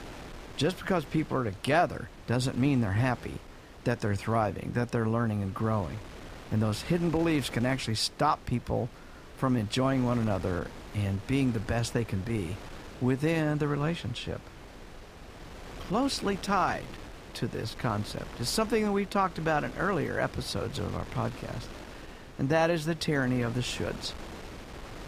Just because people are together doesn't mean they're happy, that they're thriving, that they're learning and growing. And those hidden beliefs can actually stop people from enjoying one another. And being the best they can be within the relationship. Closely tied to this concept is something that we've talked about in earlier episodes of our podcast, and that is the tyranny of the shoulds.